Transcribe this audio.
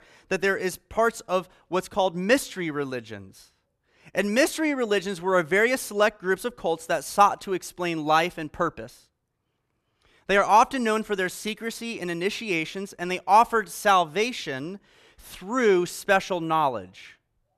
that there is parts of what's called mystery religions. And mystery religions were a various select groups of cults that sought to explain life and purpose. They are often known for their secrecy and initiations, and they offered salvation through special knowledge